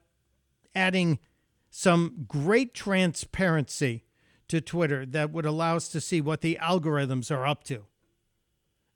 adding some great transparency to Twitter that would allow us to see what the algorithms are up to